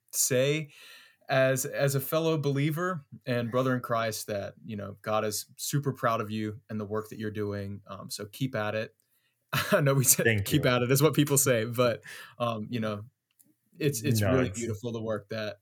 say as, as a fellow believer and brother in Christ that, you know, God is super proud of you and the work that you're doing. Um, so keep at it. I know we said thank keep you. at it. That's what people say, but, um, you know, it's, it's no, really it's... beautiful. The work that,